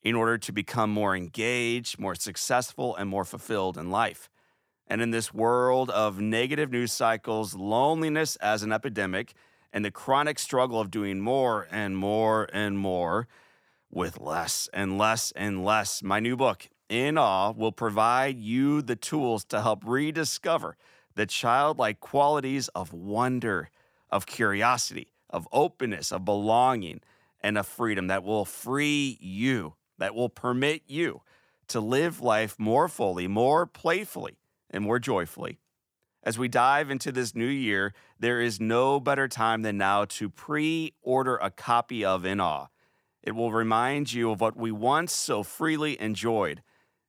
in order to become more engaged, more successful, and more fulfilled in life. And in this world of negative news cycles, loneliness as an epidemic. And the chronic struggle of doing more and more and more with less and less and less. My new book, In Awe, will provide you the tools to help rediscover the childlike qualities of wonder, of curiosity, of openness, of belonging, and of freedom that will free you, that will permit you to live life more fully, more playfully, and more joyfully. As we dive into this new year, there is no better time than now to pre order a copy of In Awe. It will remind you of what we once so freely enjoyed